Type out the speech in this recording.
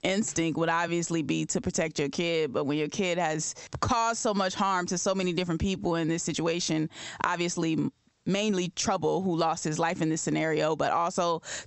instinct would obviously be to protect your kid. But when your kid has caused so much harm to so many different people in this situation obviously, mainly Trouble, who lost his life in this scenario, but also